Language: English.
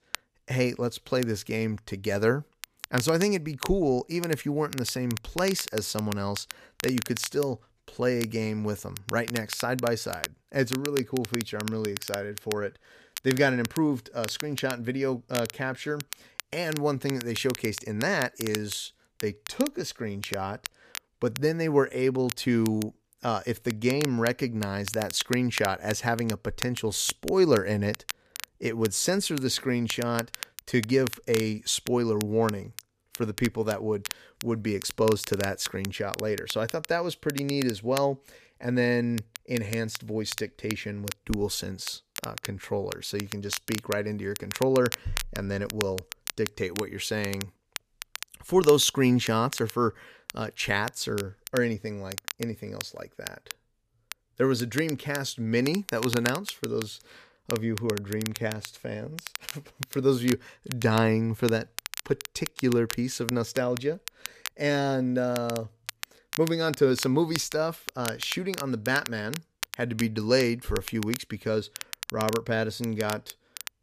hey, let's play this game together. And so I think it'd be cool, even if you weren't in the same place as someone else, that you could still play a game with them right next, side by side. It's a really cool feature. I'm really excited for it. They've got an improved uh, screenshot and video uh, capture. And one thing that they showcased in that is they took a screenshot, but then they were able to. Uh, if the game recognized that screenshot as having a potential spoiler in it it would censor the screenshot to give a spoiler warning for the people that would would be exposed to that screenshot later so i thought that was pretty neat as well and then enhanced voice dictation with dual sense uh, controllers so you can just speak right into your controller and then it will dictate what you're saying for those screenshots or for uh, chats or or anything like anything else like that there was a dreamcast mini that was announced for those of you who are dreamcast fans for those of you dying for that particular piece of nostalgia and uh moving on to some movie stuff uh shooting on the batman had to be delayed for a few weeks because robert pattison got